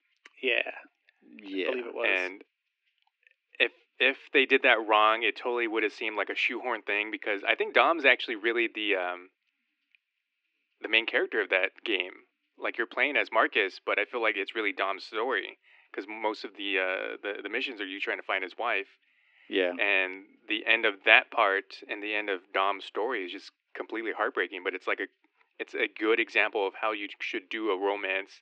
Yeah. Yeah. I believe it was. And if if they did that wrong, it totally would have seemed like a shoehorn thing. Because I think Dom's actually really the. Um, the main character of that game, like you're playing as Marcus, but I feel like it's really Dom's story because most of the uh the, the missions are you trying to find his wife. Yeah. And the end of that part and the end of Dom's story is just completely heartbreaking. But it's like a it's a good example of how you should do a romance